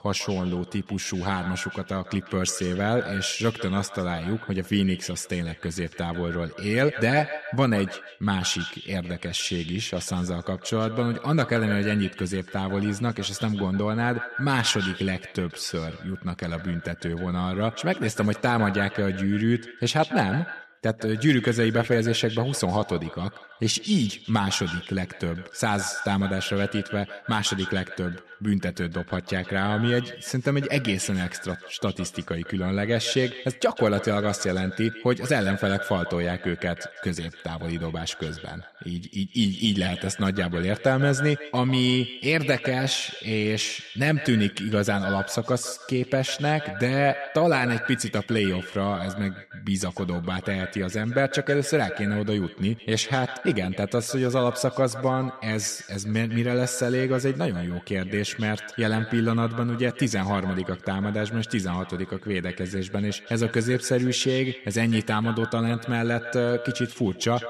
hasonló típusú hármasukat a clippersével, és rögtön azt találjuk, hogy a Phoenix az tényleg középtávolról él, de van egy másik érdekesség is a Szanzal kapcsolatban, hogy annak ellenére, hogy ennyit távolíznak, és ezt nem gondolnád, második legtöbbször jutnak el a büntető vonalra, és megnéztem, hogy támadják-e a gyűrűt, és hát nem, tehát gyűrű befejezésekben 26 ak és így második legtöbb, száz támadásra vetítve, második legtöbb büntetőt dobhatják rá, ami egy, szerintem egy egészen extra statisztikai különlegesség. Ez gyakorlatilag azt jelenti, hogy az ellenfelek faltolják őket középtávoli dobás közben. Így, így, így, így lehet ezt nagyjából értelmezni, ami érdekes, és nem tűnik igazán alapszakasz képesnek, de talán egy picit a playoffra ez meg bizakodóbbá tehet az ember, csak először el kéne oda jutni. És hát igen, tehát az, hogy az alapszakaszban ez, ez mire lesz elég, az egy nagyon jó kérdés, mert jelen pillanatban ugye 13-ak támadásban és 16-ak védekezésben, és ez a középszerűség, ez ennyi támadó talent mellett kicsit furcsa.